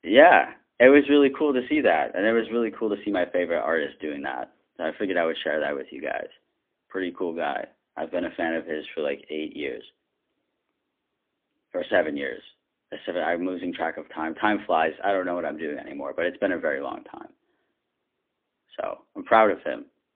yeah, it was really cool to see that. And it was really cool to see my favorite artist doing that. So I figured I would share that with you guys pretty cool guy i've been a fan of his for like eight years or seven years i'm losing track of time time flies i don't know what i'm doing anymore but it's been a very long time so i'm proud of him